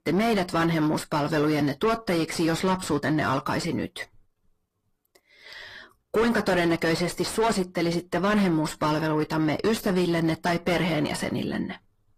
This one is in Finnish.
meidät vanhemmuuspalvelujenne tuottajiksi, jos lapsuutenne alkaisi nyt? Kuinka todennäköisesti suosittelisitte vanhemmuuspalveluitamme ystävillenne tai perheenjäsenillenne?